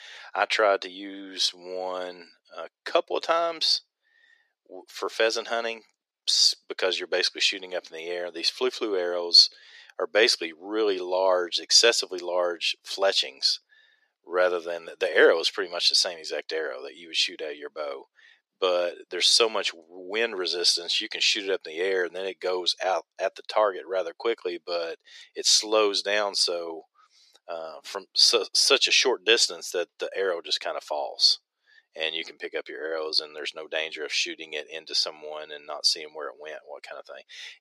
I tried to use one a couple of times w- for pheasant hunting s- because you're basically shooting up in the air. These flu flu arrows are basically really large, excessively large fletchings rather than the arrow is pretty much the same exact arrow that you would shoot out of your bow. But there's so much wind resistance, you can shoot it up in the air and then it goes out at the target rather quickly. But it slows down so uh, from su- such a short distance that the arrow just kind of falls. And you can pick up your arrows, and there's no danger of shooting it into someone and not seeing where it went, what kind of thing.